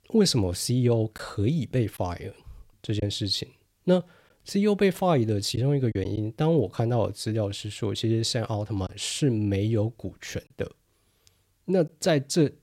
为什么 CEO 可以被 fire 这件事情。那 CEO 被 fire 的其中一个原因，当我看到的资料是说，其实 San a l 是没有股权的。那在这